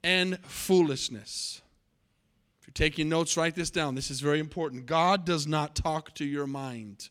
and foolishness. If you're taking notes, write this down. This is very important. God does not talk to your mind.